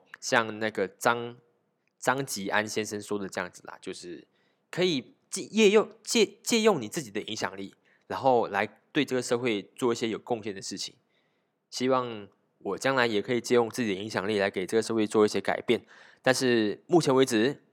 像那个张张吉安先生说的这样子啦，就是可以借用借借用你自己的影响力，然后来对这个社会做一些有贡献的事情。希望。我将来也可以借用自己的影响力来给这个社会做一些改变，但是目前为止